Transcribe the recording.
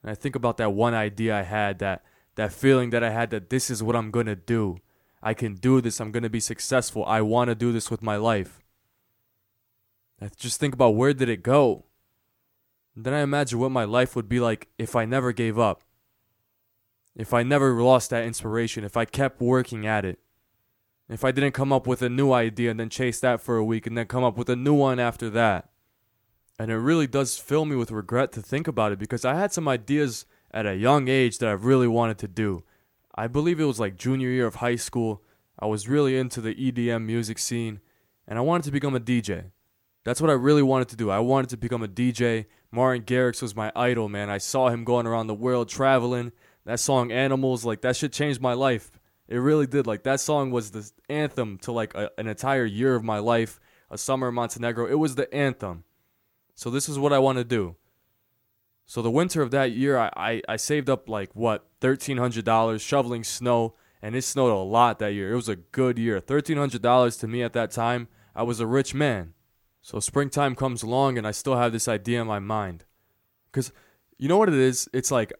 I think about that one idea I had that that feeling that I had that this is what I'm gonna do. I can do this, I'm gonna be successful. I want to do this with my life. I just think about where did it go, and then I imagine what my life would be like if I never gave up, if I never lost that inspiration, if I kept working at it, if I didn't come up with a new idea and then chase that for a week and then come up with a new one after that. And it really does fill me with regret to think about it because I had some ideas at a young age that I really wanted to do. I believe it was like junior year of high school. I was really into the EDM music scene and I wanted to become a DJ. That's what I really wanted to do. I wanted to become a DJ. Martin Garrix was my idol, man. I saw him going around the world traveling. That song Animals, like that should change my life. It really did. Like that song was the anthem to like a, an entire year of my life a summer in Montenegro. It was the anthem so this is what i want to do so the winter of that year I, I, I saved up like what $1300 shoveling snow and it snowed a lot that year it was a good year $1300 to me at that time i was a rich man so springtime comes along and i still have this idea in my mind because you know what it is it's like